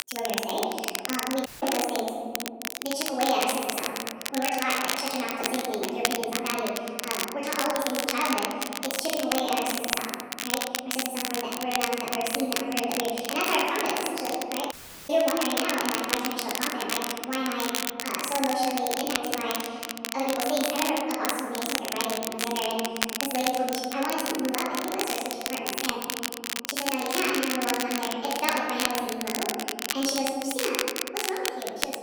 to where we are today. Um, when we go through those things, they chip away at our sense of self when we're taught like shut your mouth, don't say anything, like your opinion's not valued um we're taught all of these things in childhood. it's chipping away at our sense of self, right, our sense of self worth that we're enough that we're seen that we're heard that we're, and that's our confidence essentially, right, you're wondering now in life, why can't I show up confident why why am I uh so emotionally impacted by other people's things. I remember a, a boss told me I used to work at Rite Aid when I was younger, and this lady told me she, I wanted to move up. I think it was or switch departments, and she said, "No, you can't." And I remember walking out of there. It felt like my head was hanging low. And she goes, "Justina, what's wrong with you?" She goes,